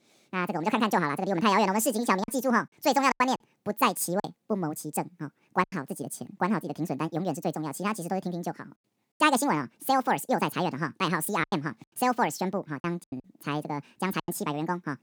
。那这个我们就看看就好了，这个离我们太遥远了。我们市井小民要记住哈、哦，最重要的观念不在其位不谋其政哦。管好自己的钱，管好自己的停损单，永远是最重要。其他其实都是听听就好。下一个新闻哦，Salesforce 又在裁员了哈、哦，代号 CRM 哈、哦、，Salesforce 宣布哈、哦、将减裁这个将裁员七百个员工哈、哦